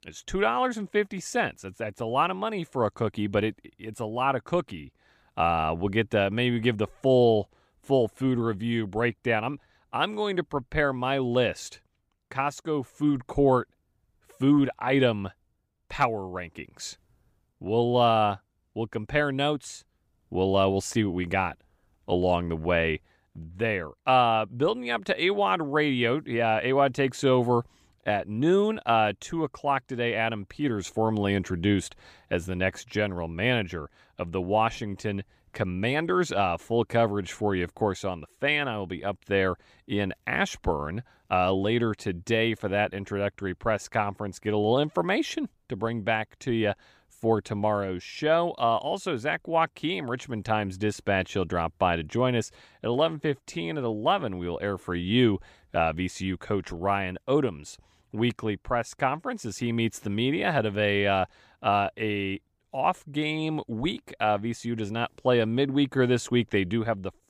It's two dollars and fifty cents. That's a lot of money for a cookie, but it, it's a lot of cookie. Uh, we'll get the maybe give the full full food review breakdown. I'm I'm going to prepare my list: Costco food court food item power rankings. We'll uh we'll compare notes. We'll uh we'll see what we got along the way there. Uh building up to AWOD Radio. Yeah, AWOD takes over at noon. Uh two o'clock today. Adam Peters formally introduced as the next general manager of the Washington Commanders. Uh full coverage for you, of course, on the fan. I will be up there in Ashburn uh later today for that introductory press conference. Get a little information to bring back to you for tomorrow's show. Uh, also, Zach Joaquin, Richmond Times Dispatch, he'll drop by to join us at 11.15 at 11. We will air for you uh, VCU coach Ryan Odom's weekly press conference as he meets the media ahead of a uh, uh, a off-game week. Uh, VCU does not play a midweek or this week. They do have the